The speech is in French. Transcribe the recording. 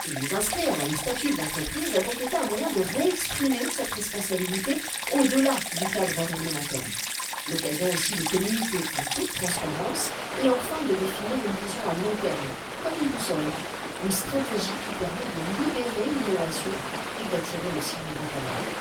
et les inscrire dans les statuts de l'entreprise a donc été un moyen de réexprimer cette responsabilité au-delà du cadre réglementaire. L'occasion aussi de communiquer en toute transparence et enfin de définir une vision à long terme, comme une boussole, une stratégie qui permet de libérer l'innovation et d'attirer aussi de nouveaux talents.